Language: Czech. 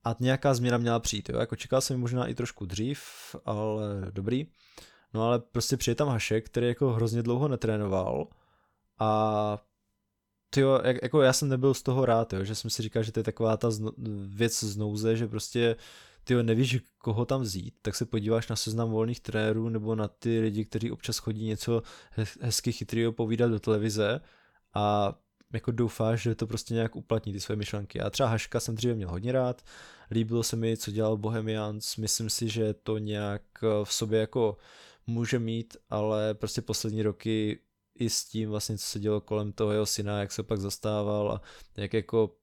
A nějaká změna měla přijít, jo. Jako, čekal jsem ji možná i trošku dřív, ale dobrý. No, ale prostě přijde tam Hašek, který jako hrozně dlouho netrénoval, a ty jo, jak, jako já jsem nebyl z toho rád, jo. Že jsem si říkal, že to je taková ta věc znouze, že prostě ty jo, nevíš, koho tam vzít, tak se podíváš na seznam volných trenérů nebo na ty lidi, kteří občas chodí něco hezky chytrýho povídat do televize a jako doufáš, že to prostě nějak uplatní ty své myšlenky. A třeba Haška jsem dříve měl hodně rád, líbilo se mi, co dělal Bohemians, myslím si, že to nějak v sobě jako může mít, ale prostě poslední roky i s tím vlastně, co se dělo kolem toho jeho syna, jak se pak zastával a jak jako